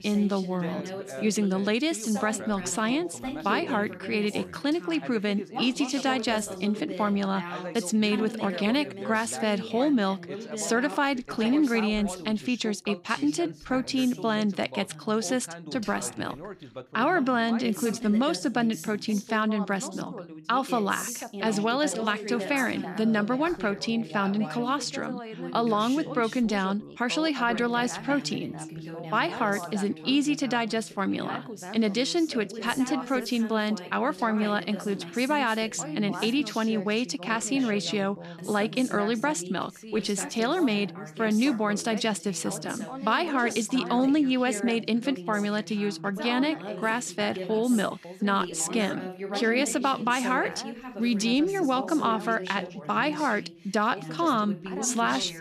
in the world. Using the latest in breast milk science, By Heart created a clinically proven, easy to digest infant formula that's made with organic, grass fed whole milk, certified clean ingredients, and features a patented protein blend that gets closest to breast milk. Our blend includes the most abundant protein found in breast milk. Alpha Lac, as well as lactoferrin, the number one protein found in colostrum, along with broken down, partially hydrolyzed proteins. By Heart is an easy to digest formula. In addition to its patented protein blend, our formula includes prebiotics and an 80 20 whey to casein ratio, like in early breast milk, which is tailor made for a newborn's digestive system. By Heart is the only US made infant formula to use organic, grass fed whole milk, not skim. Curious about Byheart? Redeem your welcome offer at byheart.com/slash